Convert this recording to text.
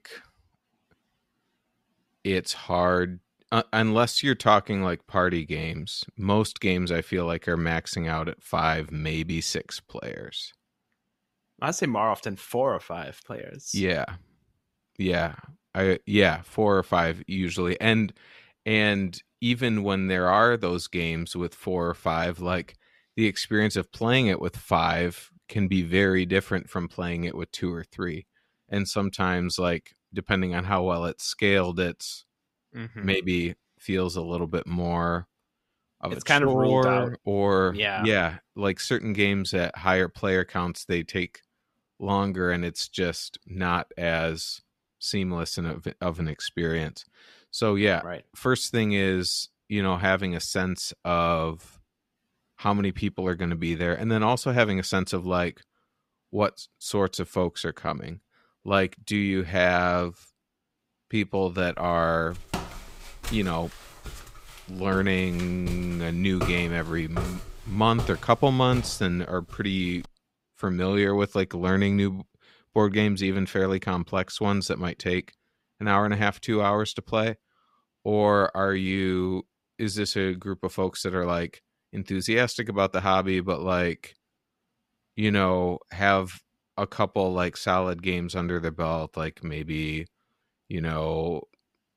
it's hard unless you're talking like party games most games i feel like are maxing out at 5 maybe 6 players I'd say more often four or five players. Yeah. Yeah. I yeah, four or five usually. And and even when there are those games with four or five, like the experience of playing it with five can be very different from playing it with two or three. And sometimes like, depending on how well it's scaled, it's mm-hmm. maybe feels a little bit more it's a kind of roar really or yeah. yeah like certain games at higher player counts they take longer and it's just not as seamless and of an experience so yeah right first thing is you know having a sense of how many people are going to be there and then also having a sense of like what sorts of folks are coming like do you have people that are you know Learning a new game every month or couple months and are pretty familiar with like learning new board games, even fairly complex ones that might take an hour and a half, two hours to play. Or are you, is this a group of folks that are like enthusiastic about the hobby, but like, you know, have a couple like solid games under their belt, like maybe, you know,